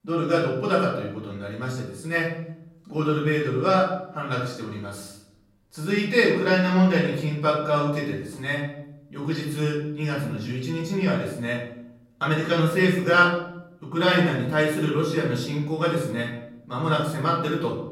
ドルがどっぽだかということになりましてですね、5ドルベードルは反落しております。続いて、ウクライナ問題の緊迫化を受けてですね、翌日2月の11日にはですね、アメリカの政府がウクライナに対するロシアの侵攻がですね、間もなく迫ってると